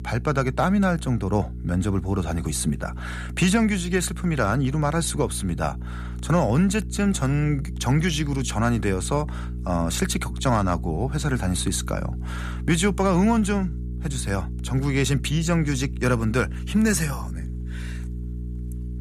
발바닥에 땀이 날 정도로 면접을 보러 다니고 있습니다. 비정규직의 슬픔이란 이루 말할 수가 없습니다. 저는 언제쯤 정규직으로 전환이 되어서 실직 걱정 안하고 회사를 다닐 수 있을까요? 뮤지오빠가 응원 좀 해주세요. 전국에 계신 비정규직 여러분들 힘내세요.